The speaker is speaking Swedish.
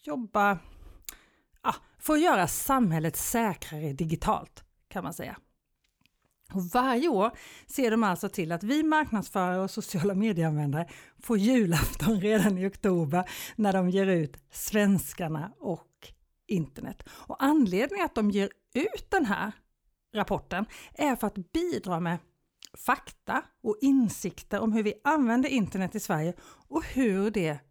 jobbar ah, för att göra samhället säkrare digitalt kan man säga. Och varje år ser de alltså till att vi marknadsförare och sociala medieanvändare får julafton redan i oktober när de ger ut Svenskarna och internet. Och Anledningen att de ger ut den här rapporten är för att bidra med fakta och insikter om hur vi använder internet i Sverige och hur det